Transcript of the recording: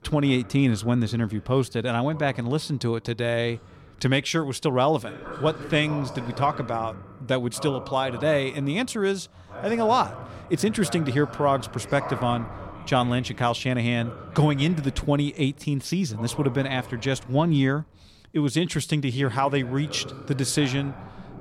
is when this interview posted and i went back and listened to it today to make sure it was still relevant what things did we talk about that would still apply today and the answer is i think a lot it's interesting to hear prague's perspective on John Lynch and Kyle Shanahan going into the 2018 season. This would have been after just one year. It was interesting to hear how they reached the decision